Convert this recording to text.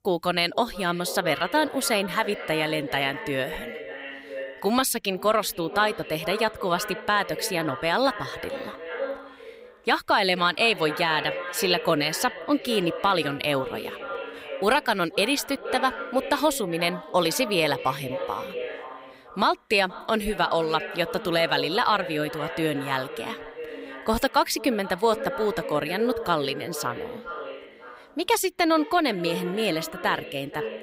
ohjaamossa verrataan usein hävittäjälentäjän työhön. Kummassakin korostuu taito tehdä jatkuvasti päätöksiä nopealla tahdilla. Jahkailemaan ei voi jäädä, sillä koneessa on kiinni paljon euroja. Urakan on edistyttävä, mutta hosuminen olisi vielä pahempaa. Malttia on hyvä olla, jotta tulee välillä arvioitua työn jälkeä. Kohta 20 vuotta puuta korjannut Kallinen sanoo. Mikä sitten on konemiehen mielestä tärkeintä,